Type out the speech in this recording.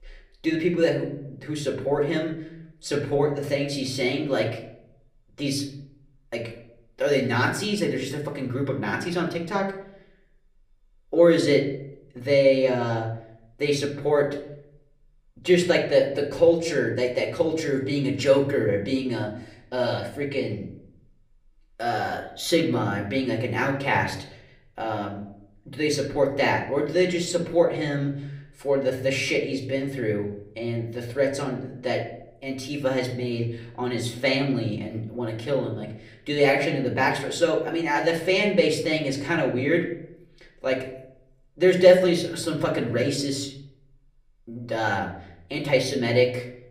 do the people that who, who support him support the things he's saying? Like these, like are they Nazis? Like they're just a fucking group of Nazis on TikTok or is it they uh, they support just like the, the culture that that culture of being a joker or being a, a freaking uh sigma or being like an outcast um, do they support that or do they just support him for the, the shit he's been through and the threats on that antifa has made on his family and want to kill him like do they actually know the backstory so i mean the fan base thing is kind of weird like there's definitely some fucking racist uh, anti-semitic